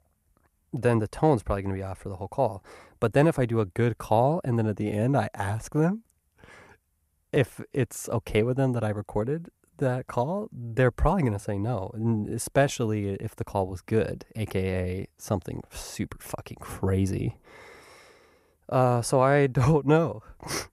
then the tone's probably going to be off for the whole call. But then if I do a good call and then at the end I ask them if it's okay with them that I recorded, that call, they're probably going to say no, especially if the call was good, aka something super fucking crazy. Uh, so I don't know.